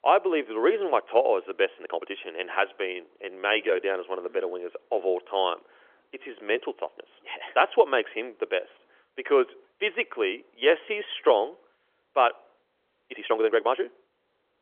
I believe the reason why To'o is the best in the competition and has been and may go down as one of the mm. better wingers of all time, it's his mental toughness. Yeah. That's what makes him the best. Because physically, yes, he's strong, but is he stronger than Greg Marju?